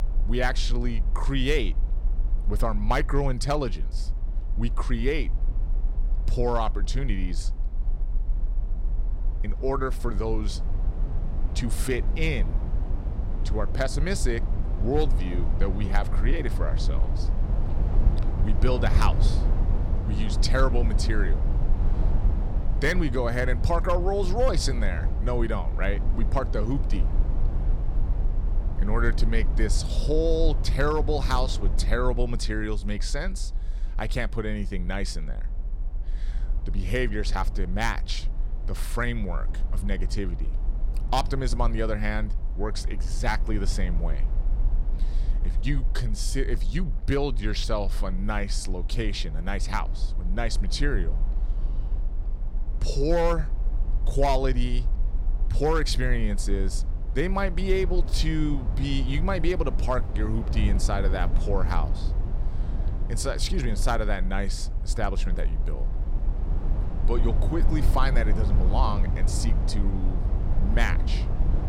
We actually create with our micro intelligence, we create. Poor opportunities in order for those to fit in to our pessimistic worldview that we have created for ourselves. We build a house, we use terrible material. Then we go ahead and park our Rolls Royce in there. No, we don't, right? We park the hoopty. In order to make this whole terrible house with terrible materials make sense, I can't put anything nice in there the behaviors have to match the framework of negativity. Optimism on the other hand works exactly the same way. If you consider, if you build yourself a nice location, a nice house with nice material, poor quality, poor experiences, they might be able to be you might be able to park your hoopty inside of that poor house. Inside excuse me inside of that nice establishment that you built. But you'll quickly find that it doesn't belong and seek to match